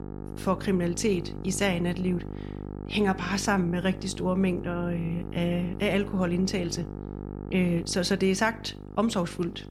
for kriminalitet, især i nattelivet, hænger bare sammen med rigtig store mængder af, af alkoholindtagelse. Så, så det er sagt omsorgsfuldt,